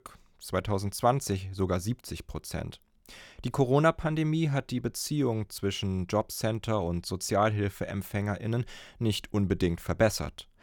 2020 sogar 70 Prozent. Die Corona-Pandemie hat die Beziehung zwischen Jobcenter und SozialhilfeempfängerInnen nicht unbedingt verbessert.